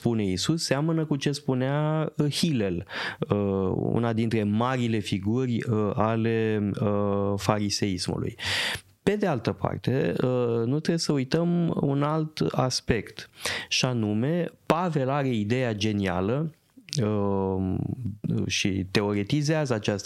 Isus seamănă cu ce spunea Hillel, una dintre marile figuri ale fariseismului. Pe de altă parte, nu trebuie să uităm un alt aspect, și anume, Pavel are ideea genială și teoretizează